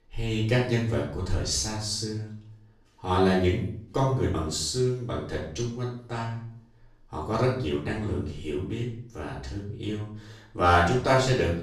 hay các nhân vật của thời xa xưa. Họ là những con người bằng xương bằng thịt chung quanh ta. Họ có rất nhiều năng lượng hiểu biết và thương yêu và chúng ta sẽ được